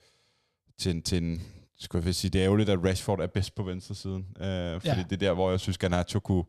til, til en, skulle jeg sige, det er lidt, at Rashford er bedst på venstre siden. Øh, fordi ja. det er der, hvor jeg synes, Garnaccio kunne,